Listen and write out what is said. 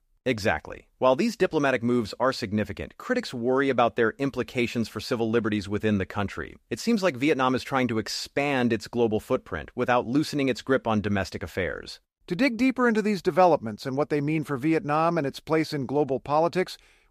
Exactly. While these diplomatic moves are significant, critics worry about their implications for civil liberties within the country. It seems like Vietnam is trying to expand its global footprint without loosening its grip on domestic affairs. To dig deeper into these developments and what they mean for Vietnam and its place in global politics,